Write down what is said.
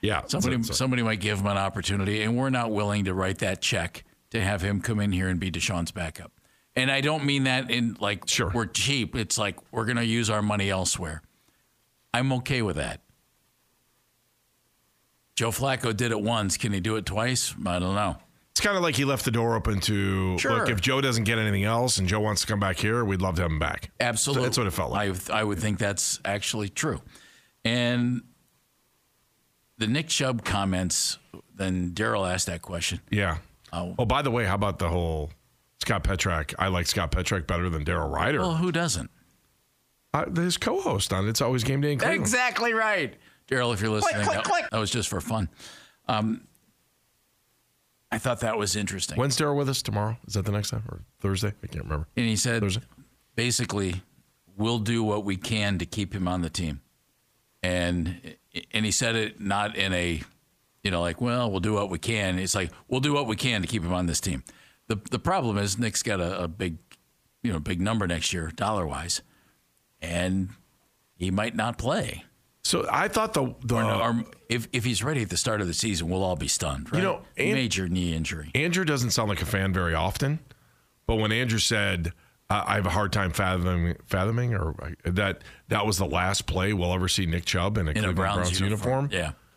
Yeah. Somebody so, so. somebody might give him an opportunity, and we're not willing to write that check to have him come in here and be Deshaun's backup. And I don't mean that in like, sure. We're cheap. It's like, we're going to use our money elsewhere. I'm okay with that. Joe Flacco did it once. Can he do it twice? I don't know. It's kind of like he left the door open to sure. look like, if Joe doesn't get anything else and Joe wants to come back here, we'd love to have him back. Absolutely. So that's what it felt like. I, I would think that's actually true. And the Nick Chubb comments, then Daryl asked that question. Yeah. Uh, oh, by the way, how about the whole. Scott Petrak. I like Scott Petrak better than Daryl Ryder. Well, who doesn't? I, his co host on It's Always Game Day in Cleveland. Exactly right. Daryl, if you're listening, click, click, that, click. that was just for fun. Um, I thought that was interesting. When's Daryl with us tomorrow? Is that the next time or Thursday? I can't remember. And he said, Thursday. basically, we'll do what we can to keep him on the team. and And he said it not in a, you know, like, well, we'll do what we can. It's like, we'll do what we can to keep him on this team. The, the problem is Nick's got a, a big, you know, big number next year dollar wise, and he might not play. So I thought the, the or no, or if if he's ready at the start of the season, we'll all be stunned. Right? You know, and, major knee injury. Andrew doesn't sound like a fan very often, but when Andrew said, "I, I have a hard time fathoming, fathoming or that that was the last play we'll ever see Nick Chubb in a in Cleveland a Browns, Browns uniform. uniform." Yeah,